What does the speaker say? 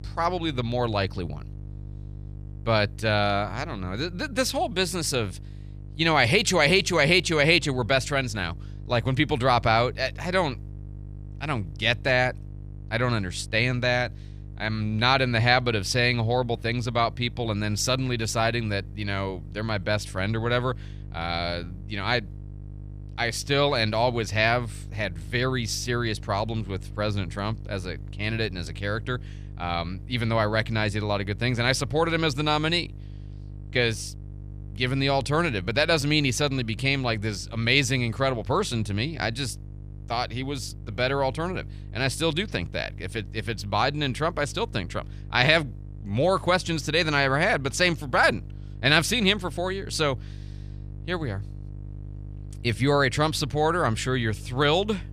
probably the more likely one but uh i don't know this whole business of you know i hate you i hate you i hate you i hate you we're best friends now like when people drop out i don't i don't get that i don't understand that i'm not in the habit of saying horrible things about people and then suddenly deciding that you know they're my best friend or whatever uh you know i I still and always have had very serious problems with President Trump as a candidate and as a character. Um, even though I recognize he had a lot of good things and I supported him as the nominee, because given the alternative. But that doesn't mean he suddenly became like this amazing, incredible person to me. I just thought he was the better alternative, and I still do think that. If it, if it's Biden and Trump, I still think Trump. I have more questions today than I ever had, but same for Biden, and I've seen him for four years. So here we are if you are a trump supporter, i'm sure you're thrilled.